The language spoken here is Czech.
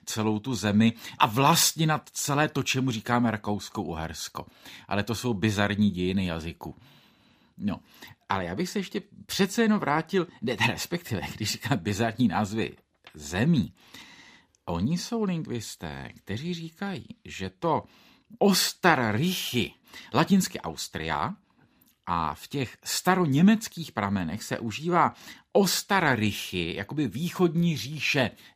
celou tu zemi a vlastně na celé to, čemu říkáme Rakousko-Uhersko. Ale to jsou bizarní dějiny jazyku. No, Ale já bych se ještě přece jenom vrátil, ne, respektive když říkám bizarní názvy zemí. Oni jsou lingvisté, kteří říkají, že to rychy, latinsky Austria, a v těch staroněmeckých pramenech se užívá ryši, jakoby východní říše,